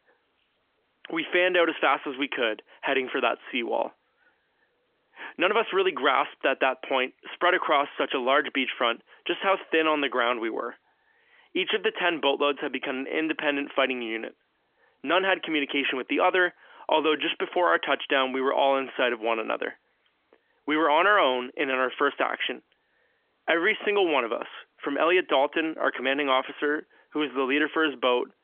We fanned out as fast as we could, heading for that seawall. None of us really grasped at that, that point, spread across such a large beachfront, just how thin on the ground we were. Each of the 10 boatloads had become an independent fighting unit. None had communication with the other, although just before our touchdown, we were all inside of one another. We were on our own and in our first action. Every single one of us, from Elliot Dalton, our commanding officer, who was the leader for his boat,